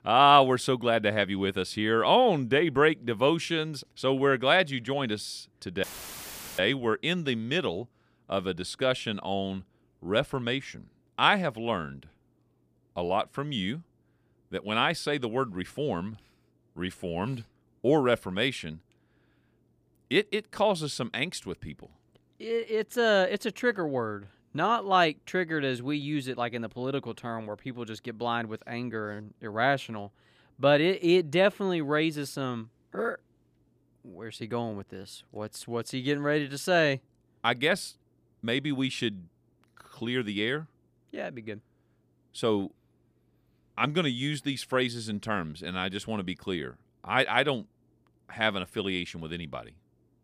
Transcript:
Ah, uh, we're so glad to have you with us here on Daybreak Devotions. So, we're glad you joined us today. We're in the middle of a discussion on Reformation. I have learned a lot from you that when I say the word reform, reformed, or Reformation, it, it causes some angst with people. It's a, it's a trigger word. Not like triggered as we use it, like in the political term, where people just get blind with anger and irrational, but it, it definitely raises some er, where's he going with this? What's what's he getting ready to say? I guess maybe we should clear the air. Yeah, it'd be good. So I'm going to use these phrases and terms, and I just want to be clear. I, I don't have an affiliation with anybody.